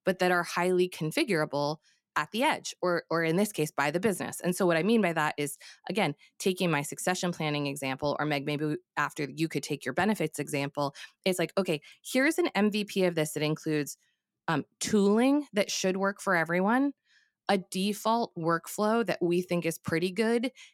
but that are highly configurable at the edge, or, or in this case, by the business. And so what I mean by that is again, taking my succession planning example, or Meg, maybe after you could take your benefits example, it's like, okay, here's an MVP of this that includes. Um, tooling that should work for everyone, a default workflow that we think is pretty good,